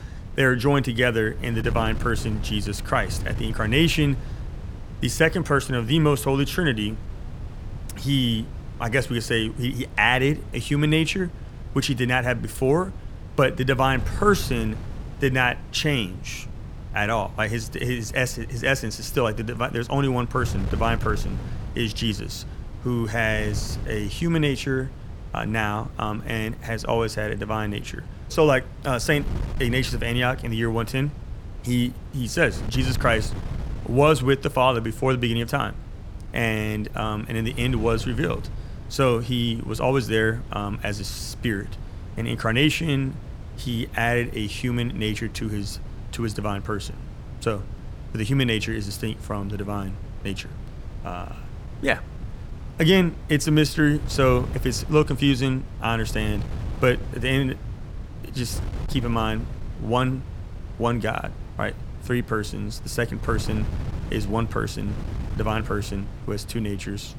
they are joined together in the divine person jesus christ at the incarnation the second person of the most holy trinity he i guess we could say he, he added a human nature which he did not have before but the divine person did not change at all, like his his, es- his essence is still like the divine. There's only one person, divine person, is Jesus, who has a human nature uh, now um, and has always had a divine nature. So, like uh, Saint Ignatius of Antioch in the year 110, he he says Jesus Christ was with the Father before the beginning of time, and um, and in the end was revealed. So he was always there um, as a spirit. In incarnation, he added a human nature to his. To his divine person, so but the human nature is distinct from the divine nature. Uh, yeah, again, it's a mystery. So if it's a little confusing, I understand. But at the end, just keep in mind one one God, right? Three persons. The second person is one person, a divine person who has two natures: